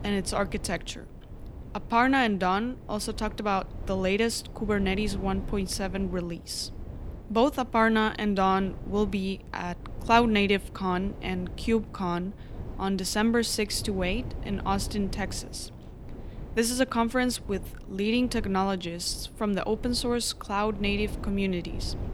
and its architecture. Aparna and Don also talked about the latest Kubernetes 1.7 release. Both Aparna and Don will be at Cloud Native Con and KubeCon on December 6 to 8 in Austin, Texas. This is a conference with leading technologists from the open source cloud native communities.